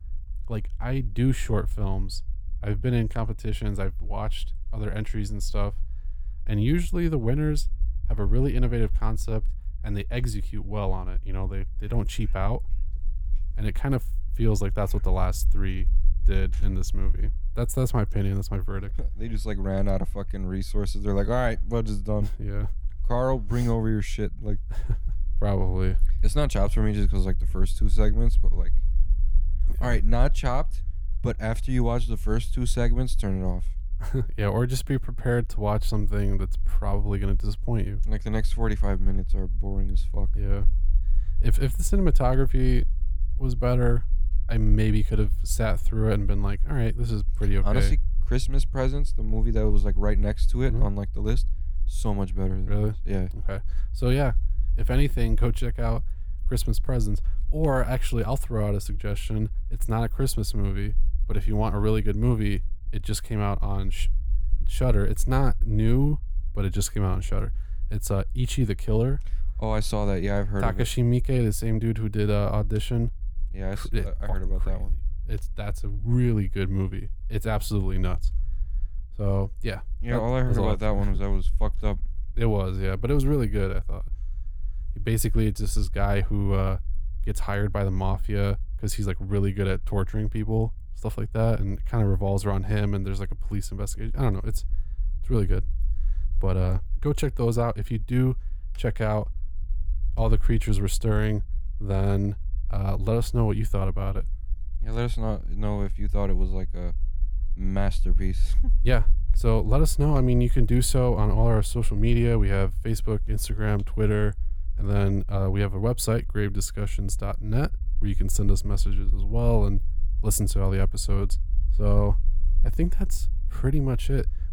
Like I do short films. I've been in competitions. I've watched other entries and stuff, and usually the winners have a really innovative concept and they execute well on it. You know, they—they they don't cheap out, and it kind of feels like that's what the last three did in this movie. That's, that's my opinion, that's my verdict. they just like ran out of fucking resources. They're like, "All right, we're done." Yeah. Carl, bring over your shit like probably. It's not chopped for me just cuz like the first two segments, but like yeah. all right, not chopped, but after you watch the first two segments, turn it off. yeah, or just be prepared to watch something that's probably going to disappoint you. Like the next 45 minutes are boring as fuck. Yeah. If if the cinematography was better, I maybe could have sat through it and been like, "All right, this is pretty okay." Honestly, Christmas Presents, the movie that was like right next to it mm-hmm. on like the list, so much better. Than really? This. Yeah. Okay. So yeah, if anything, go check out Christmas Presents. Or actually, I'll throw out a suggestion. It's not a Christmas movie, but if you want a really good movie, it just came out on Sh- Shutter. It's not new, but it just came out on Shutter. It's uh Ichi the Killer. Oh, I saw that. Yeah, I've heard Takashi Miike, the same dude who did uh, Audition yeah i, I heard oh, about that one it's that's a really good movie it's absolutely nuts so yeah yeah all i heard that's about much. that one was that was fucked up it was yeah but it was really good i thought basically it's just this guy who uh, gets hired by the mafia because he's like really good at torturing people stuff like that and it kind of revolves around him and there's like a police investigation i don't know it's it's really good but uh go check those out if you do check out all the creatures we stirring then uh, let us know what you thought about it. Yeah, let us know know if you thought it was like a masterpiece. Yeah. So let us know. I mean, you can do so on all our social media. We have Facebook, Instagram, Twitter, and then uh, we have a website, GraveDiscussions dot net, where you can send us messages as well and listen to all the episodes. So I think that's pretty much it.